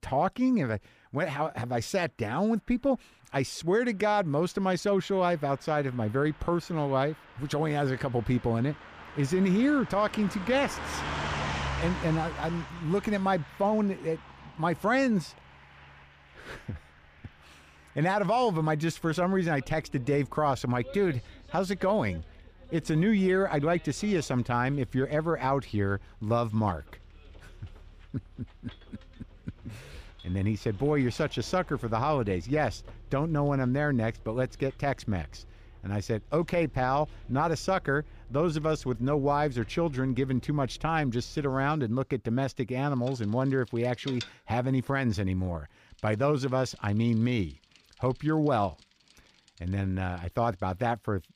talking? Have I, what, how, have I sat down with people? I swear to God, most of my social life outside of my very personal life, which only has a couple people in it, is in here talking to guests. And and I, I'm looking at my phone at my friends. and out of all of them, I just for some reason I texted Dave Cross. I'm like, dude, how's it going? It's a new year. I'd like to see you sometime if you're ever out here. Love Mark. and then he said, Boy, you're such a sucker for the holidays. Yes, don't know when I'm there next, but let's get Tex Mex. And I said, Okay, pal, not a sucker. Those of us with no wives or children given too much time just sit around and look at domestic animals and wonder if we actually have any friends anymore. By those of us, I mean me. Hope you're well. And then uh, I thought about that for a,